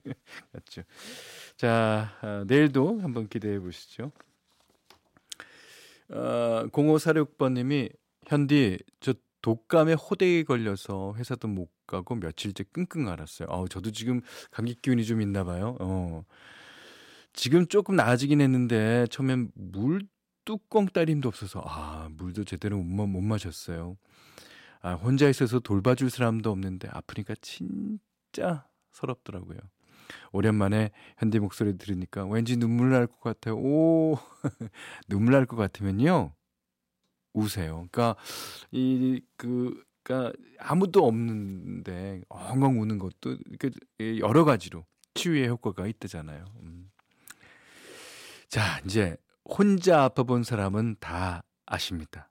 자 내일도 한번 기대해 보시죠 어, 0546번님이 현디 저 독감에 호되게 걸려서 회사도 못 가고 며칠째 끙끙 앓았어요 아 어, 저도 지금 감기 기운이 좀 있나 봐요 어 지금 조금 나아지긴 했는데 처음엔 물 뚜껑 따림도 없어서, 아, 물도 제대로 못, 못 마셨어요. 아, 혼자 있어서 돌봐줄 사람도 없는데, 아프니까 진짜 서럽더라고요. 오랜만에 현대 목소리 들으니까, 왠지 눈물 날것 같아요. 오, 눈물 날것 같으면요, 우세요 그러니까, 이 그, 그, 그러니까 아무도 없는데, 엉엉 우는 것도, 이렇게 여러 가지로, 치유의 효과가 있다잖아요. 음. 자, 이제. 혼자 아파본 사람은 다 아십니다